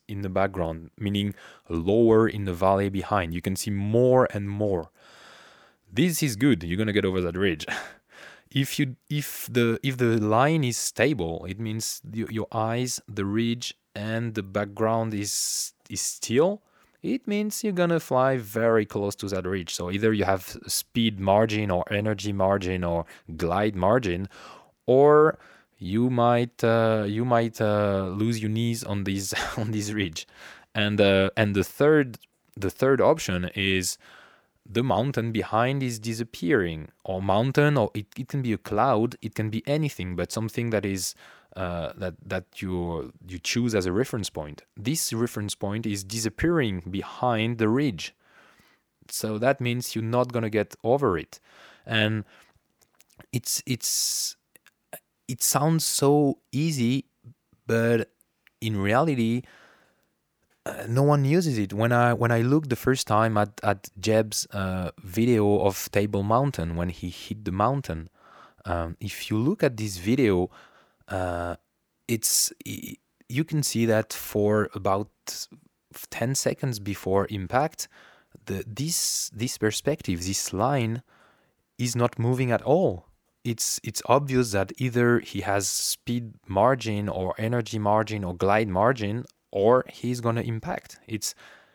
in the background, meaning lower in the valley behind. You can see more and more. This is good, you're going to get over that ridge. If you if the if the line is stable it means your eyes the ridge and the background is, is still it means you're gonna fly very close to that ridge so either you have speed margin or energy margin or glide margin or you might uh, you might uh, lose your knees on this on this ridge and uh, and the third the third option is, the mountain behind is disappearing or mountain or it, it can be a cloud it can be anything but something that is uh, that that you you choose as a reference point this reference point is disappearing behind the ridge so that means you're not going to get over it and it's it's it sounds so easy but in reality uh, no one uses it when I when I looked the first time at, at Jeb's uh, video of Table Mountain when he hit the mountain. Um, if you look at this video, uh, it's it, you can see that for about ten seconds before impact, the this this perspective this line is not moving at all. It's it's obvious that either he has speed margin or energy margin or glide margin. Or he's gonna impact. It's